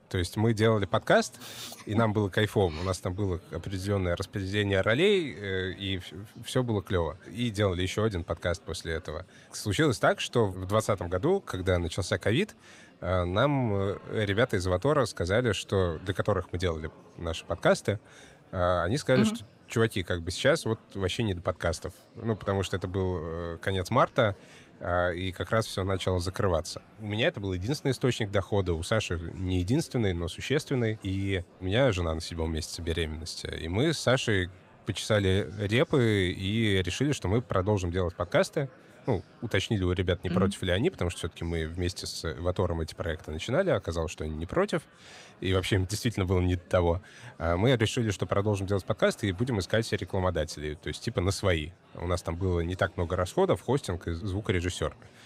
то есть мы делали подкаст и нам было кайфом у нас там было определенное распределение ролей и все было клево и делали еще один подкаст после этого случилось так что в 2020 году когда начался ковид нам ребята из Аватора сказали что для которых мы делали наши подкасты они сказали что uh-huh. Чуваки, как бы сейчас вот вообще не до подкастов. Ну, потому что это был конец марта, и как раз все начало закрываться. У меня это был единственный источник дохода, у Саши не единственный, но существенный. И у меня жена на седьмом месяце беременности. И мы с Сашей... Почесали репы и решили, что мы продолжим делать подкасты. Ну, уточнили у ребят, не mm-hmm. против ли они, потому что все-таки мы вместе с Ватором эти проекты начинали, а оказалось, что они не против. И вообще, им действительно было не до того. А мы решили, что продолжим делать подкасты и будем искать все рекламодателей, то есть, типа, на свои. У нас там было не так много расходов, хостинг и звукорежиссер.